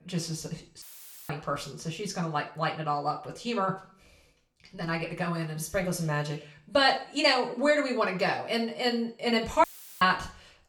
just is a funny person, so she's going to like lighten it all up with humor and then i get to go in and sprinkle some magic but you know where do we want to go and and and in part that